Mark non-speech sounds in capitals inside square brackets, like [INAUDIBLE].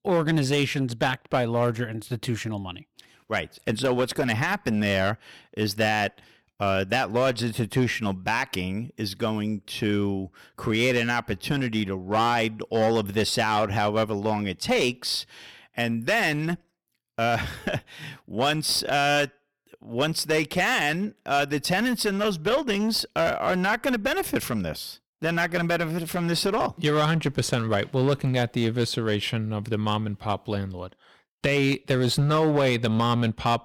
organizations backed by larger institutional money, right? And so, what's going to happen there is that uh, that large institutional backing is going to create an opportunity to ride all of this out, however long it takes, and then uh, [LAUGHS] once uh, once they can, uh, the tenants in those buildings are, are not going to benefit from this they're not going to benefit from this at all. You're 100% right. We're looking at the evisceration of the mom and pop landlord. They there is no way the mom and pop